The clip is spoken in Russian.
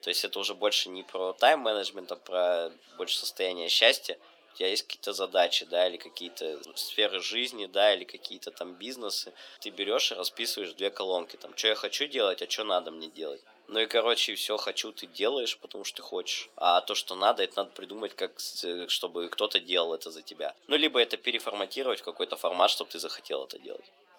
То есть это уже больше не про тайм-менеджмент, а про больше состояние счастья у тебя есть какие-то задачи, да, или какие-то сферы жизни, да, или какие-то там бизнесы, ты берешь и расписываешь две колонки, там, что я хочу делать, а что надо мне делать. Ну и, короче, все хочу ты делаешь, потому что ты хочешь. А то, что надо, это надо придумать, как, чтобы кто-то делал это за тебя. Ну, либо это переформатировать в какой-то формат, чтобы ты захотел это делать.